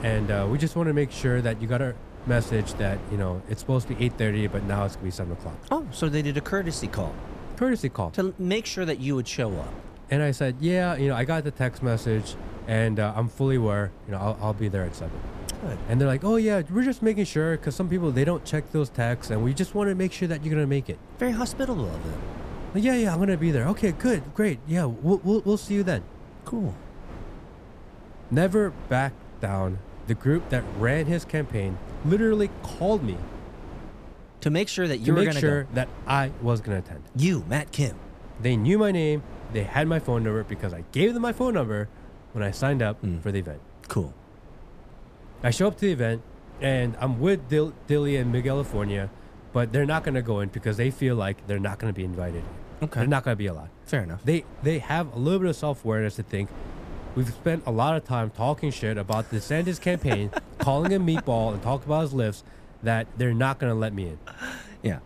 and uh, we just want to make sure that you got our message that, you know, it's supposed to be 830, but now it's going to be 7 o'clock. Oh, so they did a courtesy call. Courtesy call. To make sure that you would show up. And I said, Yeah, you know, I got the text message and uh, I'm fully aware, you know, I'll, I'll be there at seven. Good. And they're like, Oh, yeah, we're just making sure because some people, they don't check those texts and we just want to make sure that you're going to make it. Very hospitable of them. Yeah, yeah, I'm going to be there. Okay, good, great. Yeah, we'll, we'll, we'll see you then. Cool. Never back down. The group that ran his campaign literally called me to make sure that you were going to make gonna sure go. that I was going to attend. You, Matt Kim. They knew my name. They had my phone number because I gave them my phone number when I signed up mm. for the event. Cool. I show up to the event and I'm with Dilly and Miguel California, but they're not gonna go in because they feel like they're not gonna be invited in. Okay, they're not gonna be allowed. Fair enough. They they have a little bit of self awareness to think we've spent a lot of time talking shit about the Sanders campaign, calling him meatball, and talking about his lifts that they're not gonna let me in. Yeah,